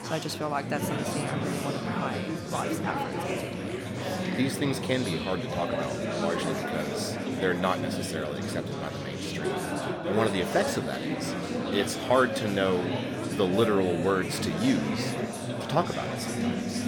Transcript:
So I just feel like that's something I really want to put my life's efforts into doing. These things can be hard to talk about largely because they're not necessarily accepted by the mainstream. And one of the effects of that is it's hard to know the literal words to use to talk about it sometimes.